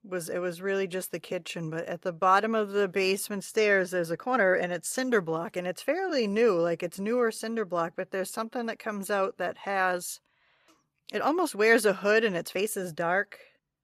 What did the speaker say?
was it was really just the kitchen but at the bottom of the basement stairs there's a corner and it's cinder block and it's fairly new like it's newer cinder block but there's something that comes out that has it almost wears a hood and its face is dark